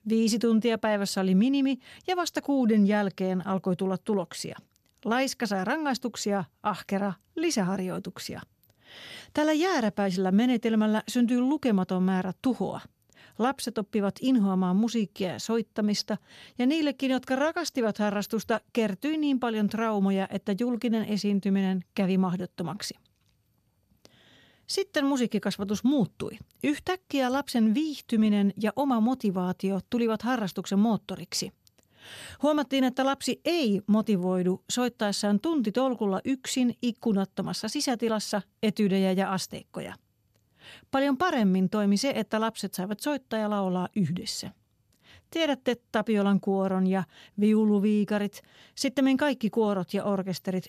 Viisi tuntia päivässä oli minimi ja vasta kuuden jälkeen alkoi tulla tuloksia. Laiska sai rangaistuksia, ahkera lisäharjoituksia. Tällä jääräpäisellä menetelmällä syntyi lukematon määrä tuhoa. Lapset oppivat inhoamaan musiikkia ja soittamista, ja niillekin, jotka rakastivat harrastusta, kertyi niin paljon traumoja, että julkinen esiintyminen kävi mahdottomaksi. Sitten musiikkikasvatus muuttui. Yhtäkkiä lapsen viihtyminen ja oma motivaatio tulivat harrastuksen moottoriksi. Huomattiin, että lapsi ei motivoidu soittaessaan tunti tolkulla yksin ikkunattomassa sisätilassa etydejä ja asteikkoja. Paljon paremmin toimi se, että lapset saivat soittaa ja laulaa yhdessä. Tiedätte että Tapiolan kuoron ja viuluviikarit, sitten meidän kaikki kuorot ja orkesterit